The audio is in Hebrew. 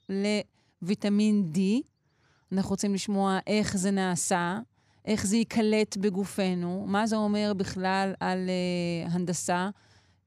לוויטמין D. אנחנו רוצים לשמוע איך זה נעשה. איך זה ייקלט בגופנו, מה זה אומר בכלל על uh, הנדסה